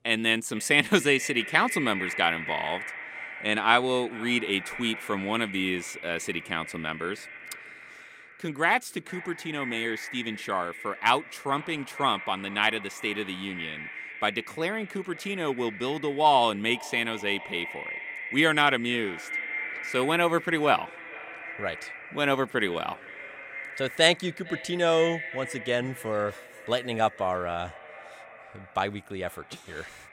and then some San Jose City Council members got involved, and I will read a tweet from one of these uh, City Council members. Congrats to Cupertino Mayor Stephen Shar for out-Trumping Trump on the night of the State of the Union by declaring Cupertino will build a wall and make San Jose pay for it. We are not amused. So it went over pretty well. Right. Went over pretty well. So thank you, Cupertino, once again for lightening up our. Uh biweekly effort here